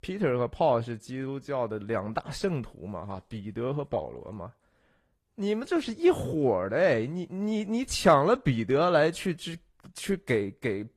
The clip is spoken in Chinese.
，Peter 和 Paul 是基督教的两大圣徒嘛哈，彼得和保罗嘛，你们这是一伙的哎！你你你抢了彼得来去去去给给